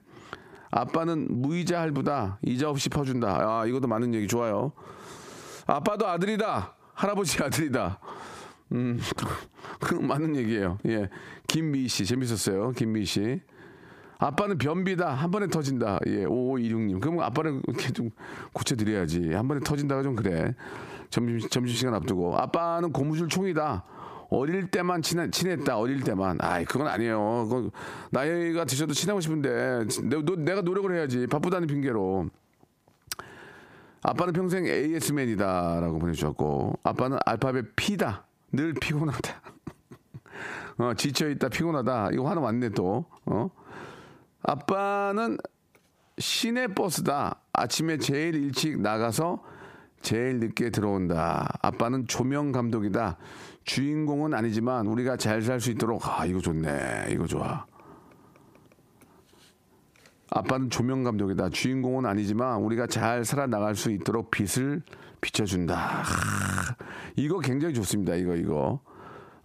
아빠는 무이자 할부다 이자 없이 퍼준다. 아 이것도 많은 얘기 좋아요. 아빠도 아들이다 할아버지 아들이다. 음그 많은 얘기예요. 예 김미희 씨 재밌었어요. 김미희 씨. 아빠는 변비다. 한 번에 터진다. 예. 5 5 2 6 님. 그러면 아빠는 계속 고쳐 드려야지. 한 번에 터진다가 좀 그래. 점심 점심 시간 앞두고. 아빠는 고무줄 총이다. 어릴 때만 친하, 친했다. 어릴 때만. 아이, 그건 아니에요. 그 나이가 드셔도 친하고 싶은데. 너, 너, 내가 노력을 해야지. 바쁘다는 핑계로. 아빠는 평생 AS맨이다라고 보내 주셨고. 아빠는 알파벳 P다. 늘 피곤하다. 어, 지쳐 있다. 피곤하다. 이거 화나 왔네 또. 어? 아빠는 시내버스다. 아침에 제일 일찍 나가서 제일 늦게 들어온다. 아빠는 조명감독이다. 주인공은 아니지만 우리가 잘살수 있도록. 아, 이거 좋네. 이거 좋아. 아빠는 조명감독이다. 주인공은 아니지만 우리가 잘 살아나갈 수 있도록 빛을 비춰준다. 아, 이거 굉장히 좋습니다. 이거, 이거.